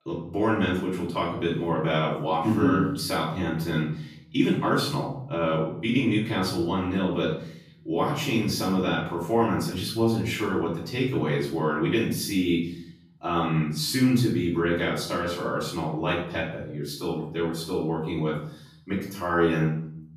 Bournemouth, which we'll talk a bit more about; Watford, mm-hmm. Southampton, even Arsenal uh, beating Newcastle one 0 But watching some of that performance, I just wasn't sure what the takeaways were, and we didn't see um, soon to be breakout stars for Arsenal like Pepe. You're still they were still working with Mkhitaryan.